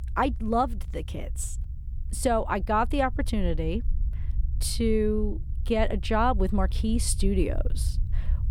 I loved the kids, so I got the opportunity to get a job with Marquee Studios,